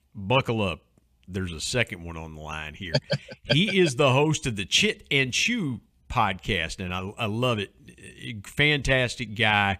buckle up. There's a second one on the line here. he is the host of the Chit and Chew podcast, and I, I love it. Fantastic guy.